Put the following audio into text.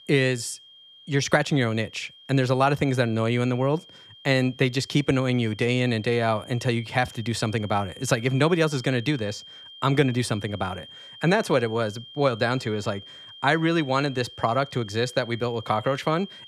is you're scratching your own itch. And there's a lot of things that annoy you in the world. And they just keep annoying you day in and day out until you have to do something about it. It's like if nobody else is going to do this, I'm going to do something about it. And that's what it was boiled down to: is like I really wanted this product to exist that we built with Cockroach Fund.